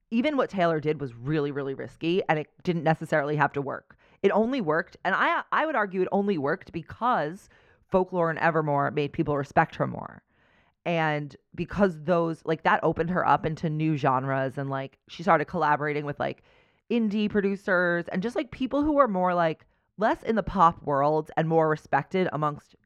even what Taylor did was really, really risky, and it didn't necessarily have to work. It only worked. and i I would argue it only worked because folklore and evermore made people respect her more. And because those like that opened her up into new genres and like she started collaborating with like indie producers and just like people who were more like, Less in the pop world and more respected amongst